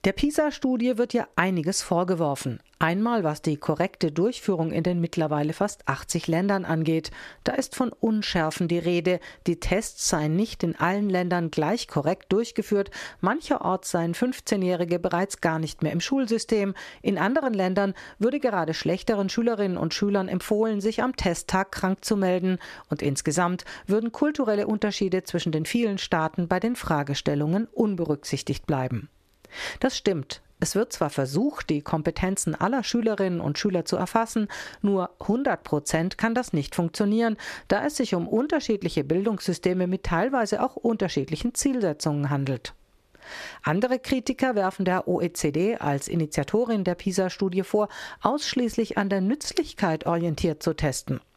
Der PISA Studie wird ja einiges vorgeworfen. Einmal, was die korrekte Durchführung in den mittlerweile fast 80 Ländern angeht. Da ist von Unschärfen die Rede. Die Tests seien nicht in allen Ländern gleich korrekt durchgeführt. Mancherorts seien 15-Jährige bereits gar nicht mehr im Schulsystem. In anderen Ländern würde gerade schlechteren Schülerinnen und Schülern empfohlen, sich am Testtag krank zu melden. Und insgesamt würden kulturelle Unterschiede zwischen den vielen Staaten bei den Fragestellungen unberücksichtigt bleiben. Das stimmt. Es wird zwar versucht, die Kompetenzen aller Schülerinnen und Schüler zu erfassen, nur 100 Prozent kann das nicht funktionieren, da es sich um unterschiedliche Bildungssysteme mit teilweise auch unterschiedlichen Zielsetzungen handelt. Andere Kritiker werfen der OECD als Initiatorin der PISA-Studie vor, ausschließlich an der Nützlichkeit orientiert zu testen.